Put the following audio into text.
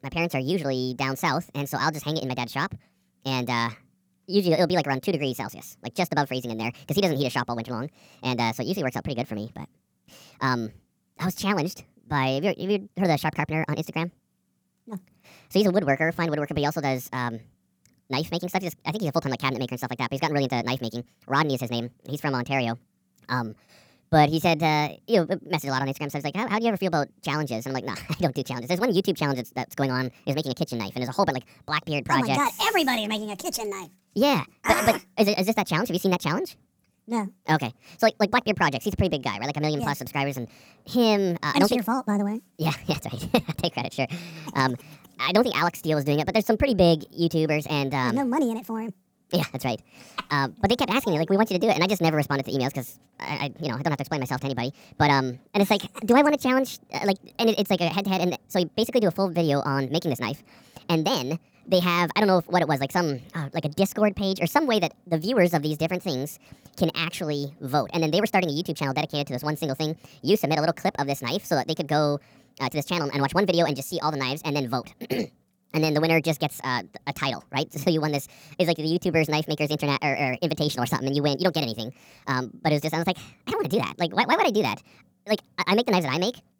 my parents are usually down south and so i'll just hang it in my dad's shop and uh Usually it'll be like around two degrees Celsius, like just above freezing in there. Because he doesn't heat a shop all winter long. And uh, so it usually works out pretty good for me. But um I was challenged by have you have you heard of the Sharp Carpenter on Instagram? No. So he's a woodworker, fine woodworker, but he also does um knife making stuff. He just I think he's a full time like cabinet maker and stuff like that, but he's gotten really into knife making. Rodney is his name. He's from Ontario. Um, but he said, uh, you know, message a lot on Instagram. So I was like, how, how do you ever feel about challenges? And I'm like, nah, I don't do challenges. There's one YouTube challenge that's, that's going on. is making a kitchen knife and there's a whole bunch like Blackbeard projects. Oh my God, everybody is making a kitchen knife. Yeah. But, but is it, is this that challenge? Have you seen that challenge? No. Okay. So like, like Blackbeard projects, he's a pretty big guy, right? Like a million yeah. plus subscribers and him. Uh, and I don't it's think- your fault by the way yeah yeah that's right. I'll take credit, sure. Um, I don't think Alex Steele is doing it, but there's some pretty big youtubers and um there's no money in it for him yeah, that's right uh, but they kept asking me like we want you to do it and I just never responded to emails because I, I you know I don't have to explain myself to anybody but um and it's like, do I want to challenge uh, like and it, it's like a head to head and so you basically do a full video on making this knife and then they have, I don't know if, what it was, like some, oh, like a Discord page or some way that the viewers of these different things can actually vote. And then they were starting a YouTube channel dedicated to this one single thing. You submit a little clip of this knife so that they could go uh, to this channel and watch one video and just see all the knives and then vote. and then the winner just gets uh, a title, right? So you won this. Is like the youtubers knife makers internet or, or invitation or something and you win you don't get anything um, but it was just i was like i don't want to do that like why, why would i do that like I, I make the knives that i make